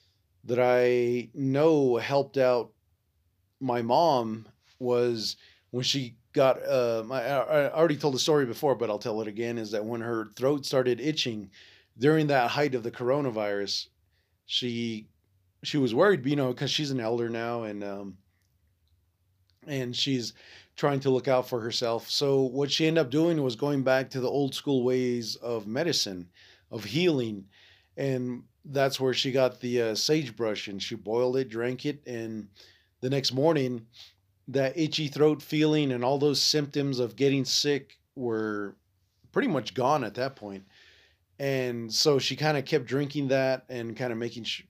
that I know helped out my mom was when she got uh my, I already told the story before but I'll tell it again is that when her throat started itching during that height of the coronavirus she she was worried you know because she's an elder now and um and she's trying to look out for herself. So what she ended up doing was going back to the old school ways of medicine, of healing, and that's where she got the uh, sagebrush and she boiled it, drank it, and the next morning, that itchy throat feeling and all those symptoms of getting sick were pretty much gone at that point. And so she kind of kept drinking that and kind of making sh-